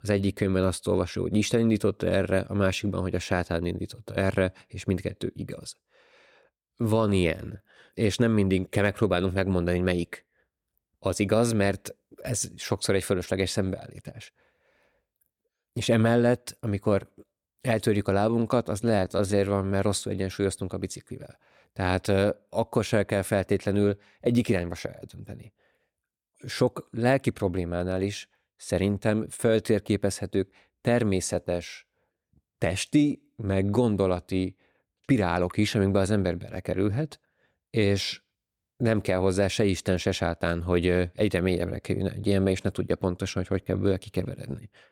az egyik könyvben azt olvassuk, hogy Isten indította erre, a másikban, hogy a sátán indította erre, és mindkettő igaz. Van ilyen. És nem mindig kell megpróbálnunk megmondani, hogy melyik az igaz, mert ez sokszor egy fölösleges szembeállítás. És emellett, amikor eltörjük a lábunkat, az lehet azért van, mert rosszul egyensúlyoztunk a biciklivel. Tehát ö, akkor sem kell feltétlenül egyik irányba se eldönteni. Sok lelki problémánál is szerintem feltérképezhetők természetes testi, meg gondolati pirálok is, amikbe az ember belekerülhet, és nem kell hozzá se Isten, se sátán, hogy egyre mélyebbre kerüljön egy ilyenbe, és ne tudja pontosan, hogy hogy ebből kikeveredni.